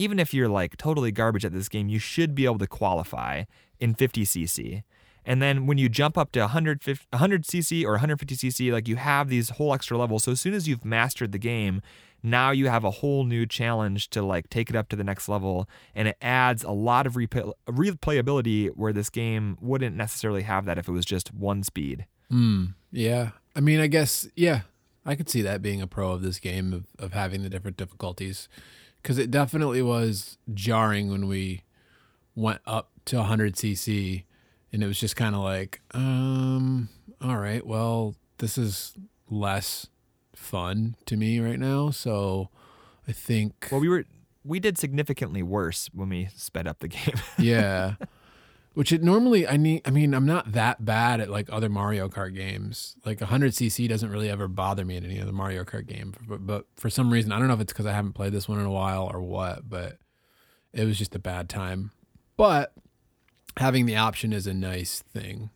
if you're like totally garbage at this game you should be able to qualify in 50 cc and then when you jump up to 100 100 cc or 150 cc like you have these whole extra levels so as soon as you've mastered the game now you have a whole new challenge to like take it up to the next level and it adds a lot of replay, replayability where this game wouldn't necessarily have that if it was just one speed. Mm yeah i mean i guess yeah i could see that being a pro of this game of, of having the different difficulties because it definitely was jarring when we went up to 100 cc and it was just kind of like um, all right well this is less fun to me right now so i think well we were we did significantly worse when we sped up the game yeah which it normally I mean, I'm not that bad at like other Mario Kart games. Like 100 CC doesn't really ever bother me in any other Mario Kart game. But, but for some reason, I don't know if it's because I haven't played this one in a while or what. But it was just a bad time. But having the option is a nice thing